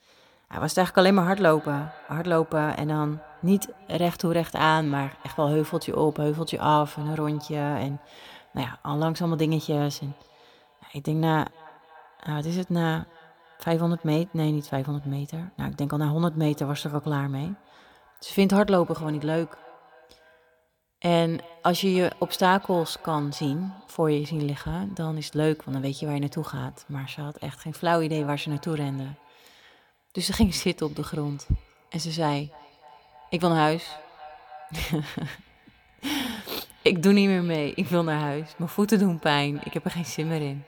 Was het eigenlijk alleen maar hardlopen. Hardlopen en dan niet recht toe recht aan, maar echt wel heuveltje op, heuveltje af en een rondje. En nou ja, al langs allemaal dingetjes. En, nou, ik denk na, nou, wat is het, na nou, 500 meter? Nee, niet 500 meter. Nou, ik denk al na 100 meter was ze er wel klaar mee. Ze dus vindt hardlopen gewoon niet leuk. En als je je obstakels kan zien, voor je zien liggen, dan is het leuk, want dan weet je waar je naartoe gaat. Maar ze had echt geen flauw idee waar ze naartoe rende. Dus ze ging zitten op de grond en ze zei: Ik wil naar huis. Ik doe niet meer mee. Ik wil naar huis. Mijn voeten doen pijn. Ik heb er geen zin meer in.